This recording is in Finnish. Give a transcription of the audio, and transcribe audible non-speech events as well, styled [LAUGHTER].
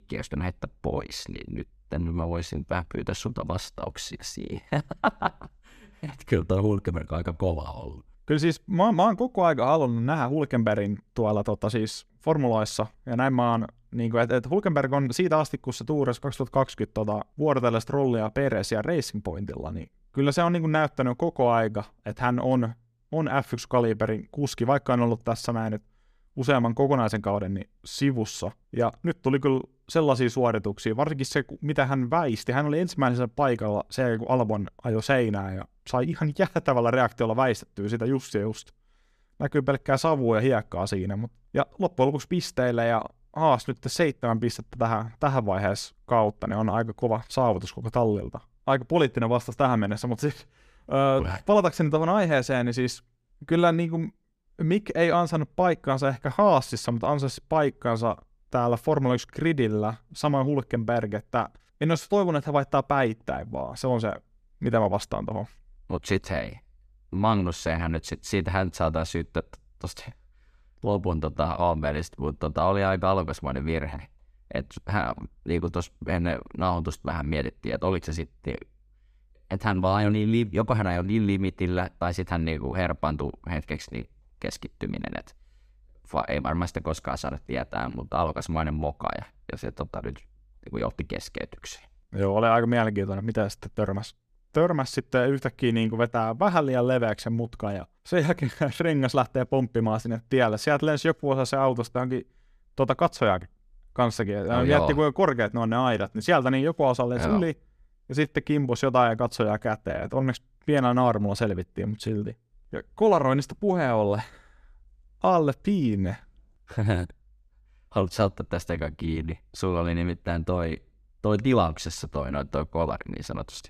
ei pois, niin nyt mä voisin vähän pyytää sulta vastauksia siihen. [LAUGHS] Et kyllä tuo Hulkenberg aika kova ollut. Kyllä siis mä, mä oon koko aika halunnut nähdä Hulkenbergin tuolla tota, siis formulaissa, ja näin mä oon, niin että et Hulkenberg on siitä asti, kun se tuures 2020 tota, roolia strollia peresiä Racing Pointilla, niin kyllä se on niin näyttänyt koko aika, että hän on, on F1-kaliberin kuski, vaikka on ollut tässä näin useamman kokonaisen kauden niin sivussa. Ja nyt tuli kyllä sellaisia suorituksia, varsinkin se, mitä hän väisti. Hän oli ensimmäisellä paikalla se, kun Albon ajo seinää ja sai ihan jättävällä reaktiolla väistettyä sitä just ja just. Näkyy pelkkää savua ja hiekkaa siinä. mutta Ja loppujen lopuksi pisteillä ja haas nyt te seitsemän pistettä tähän, tähän vaiheessa kautta, niin on aika kova saavutus koko tallilta. Aika poliittinen vastaus tähän mennessä, mutta siis, äh, palatakseni tavan aiheeseen, niin siis kyllä niin kuin mikä ei ansainnut paikkaansa ehkä Haasissa, mutta ansaisi paikkaansa täällä Formula 1 gridillä, samoin Hulkenberg, että en olisi toivonut, että hän vaihtaa päittäin vaan. Se on se, mitä mä vastaan tuohon. Mutta sit hei, Magnus seihän nyt sit, siitä hän saadaan syyttää tosta lopun tota Aabelista, mutta tota oli aika alkoismainen virhe. Että hän niinku tosta ennen nauhoitusta vähän mietittiin, että oliko se sitten, että hän vaan on niin, joko hän on niin limitillä, tai sit hän niinku herpantui hetkeksi niin keskittyminen. Et, fa, ei varmaan sitä koskaan saada tietää, mutta alkoi semmoinen moka ja, ja se tota, niin kuin johti keskeytyksiin. Joo, ole aika mielenkiintoinen, mitä sitten törmäsi. Törmäs sitten yhtäkkiä niin kuin vetää vähän liian leveäksi sen mutkaan ja sen jälkeen ringas lähtee pomppimaan sinne tielle. Sieltä lensi joku osa se autosta jonkin tuota kanssakin. Ja no, jätti kun korkeat ne on ne aidat, niin sieltä niin joku osa lensi yli ja sitten kimpusi jotain ja katsojaa käteen. Et onneksi pienellä naarmulla selvittiin, mutta silti. Ja kolaroinnista puheen alle Alle Haluatko sä tästä eka kiinni? Sulla oli nimittäin toi, toi tilauksessa toi, toi, kolari niin